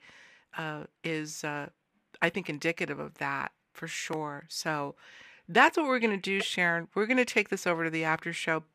uh, is, uh, I think, indicative of that for sure. So that's what we're going to do, Sharon. We're going to take this over to the after show